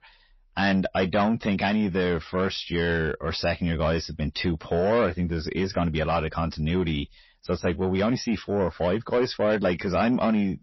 and I don't think any of the first year or second year guys have been too poor. I think there is going to be a lot of continuity. So it's like, well, we only see four or five guys fired. Like, because I'm only